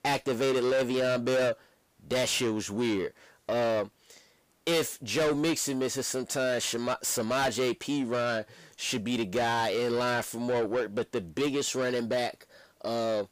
activated Le'Veon Bell. That shit was weird. uh if Joe Mixon misses sometimes, shama Samaj P. Ryan should be the guy in line for more work, but the biggest running back uh